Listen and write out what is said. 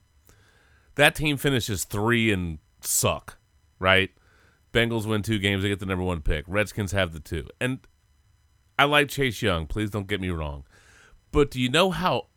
that team finishes three and suck. right. bengals win two games. they get the number one pick. redskins have the two. and i like chase young, please don't get me wrong. but do you know how